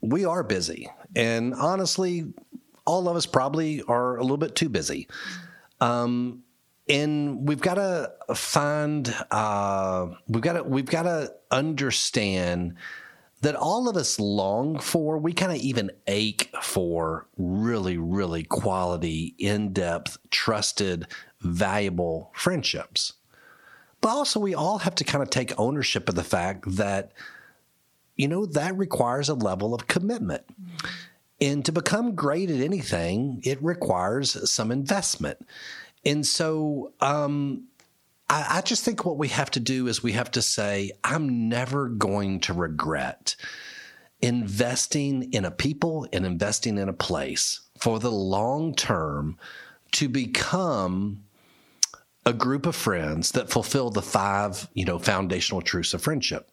we are busy, and honestly, all of us probably are a little bit too busy. Um, and we've got to find uh, we've got to we've got to understand. That all of us long for, we kind of even ache for really, really quality, in-depth, trusted, valuable friendships. But also, we all have to kind of take ownership of the fact that, you know, that requires a level of commitment. And to become great at anything, it requires some investment. And so, um, I just think what we have to do is we have to say, I'm never going to regret investing in a people and investing in a place for the long term to become a group of friends that fulfill the five you know foundational truths of friendship